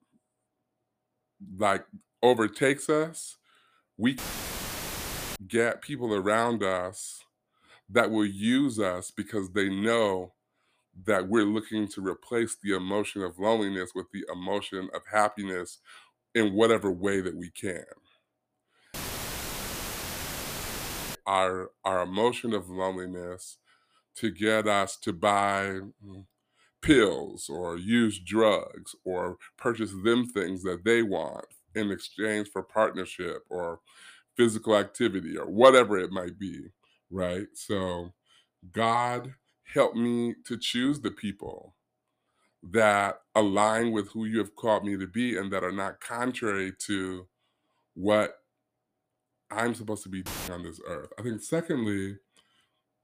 like overtakes us, we get people around us that will use us because they know, that we're looking to replace the emotion of loneliness with the emotion of happiness in whatever way that we can. our our emotion of loneliness to get us to buy pills or use drugs or purchase them things that they want in exchange for partnership or physical activity or whatever it might be, right? So God Help me to choose the people that align with who you have called me to be and that are not contrary to what I'm supposed to be doing on this earth. I think, secondly,